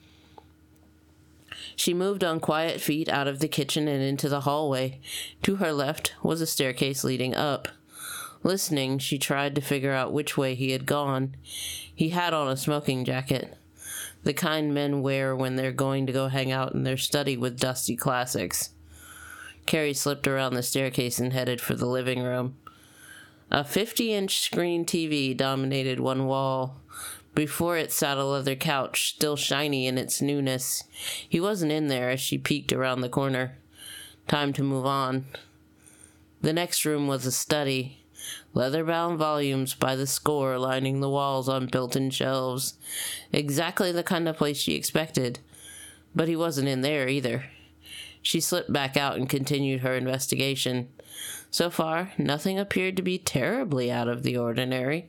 she moved on quiet feet out of the kitchen and into the hallway to her left was a staircase leading up. Listening, she tried to figure out which way he had gone. He had on a smoking jacket, the kind men wear when they're going to go hang out in their study with dusty classics. Carrie slipped around the staircase and headed for the living room. A fifty inch screen TV dominated one wall. Before it sat a leather couch, still shiny in its newness. He wasn't in there as she peeked around the corner. Time to move on. The next room was a study. Leather bound volumes by the score lining the walls on built in shelves. Exactly the kind of place she expected. But he wasn't in there either. She slipped back out and continued her investigation. So far, nothing appeared to be terribly out of the ordinary.